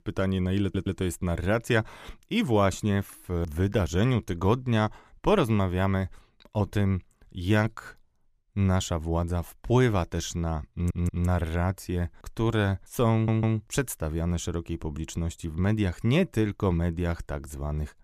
Pytanie, na ile to jest narracja. I właśnie w wydarzeniu tygodnia porozmawiamy o tym, jak nasza władza wpływa też na narracje, które są przedstawiane szerokiej publiczności w mediach, nie tylko mediach tzw.